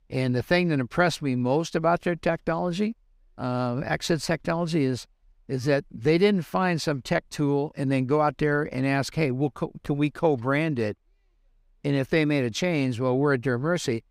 And the thing that impressed me most about their technology, uh, Exit's technology, is is that they didn't find some tech tool and then go out there and ask, hey, we'll co- can we co-brand it? And if they made a change, well, we're at their mercy.